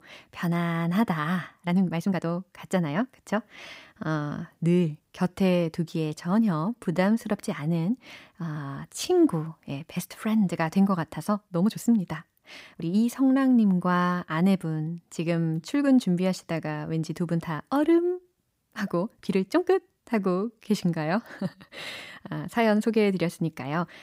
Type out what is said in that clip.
편안하다 라는 말씀과도 같잖아요. 그쵸? 어, 늘. 곁에 두기에 전혀 부담스럽지 않은 친구의 베스트 프렌드가 된것 같아서 너무 좋습니다. 우리 이성랑님과 아내분, 지금 출근 준비하시다가 왠지 두분다 얼음! 하고 귀를 쫑긋! 하고 계신가요? 사연 소개해드렸으니까요.